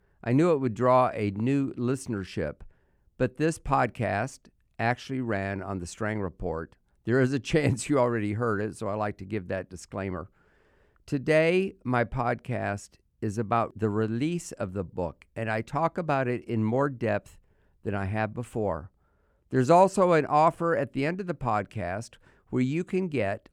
I knew it would draw a new listenership, but this podcast actually ran on the Strang Report. There is a chance you already heard it, so I like to give that disclaimer. Today, my podcast is about the release of the book, and I talk about it in more depth than I have before. There's also an offer at the end of the podcast where you can get